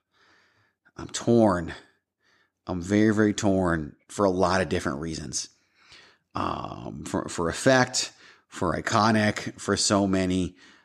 i'm torn i'm very very torn for a lot of different reasons um, for, for effect for iconic for so many